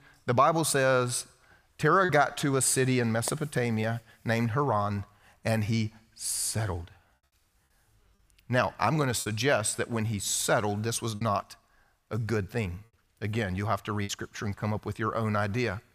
the Bible says Terah got to a city in Mesopotamia named Haran and he settled. Now, I'm going to suggest that when he settled this was not a good thing. Again, you have to read scripture and come up with your own idea.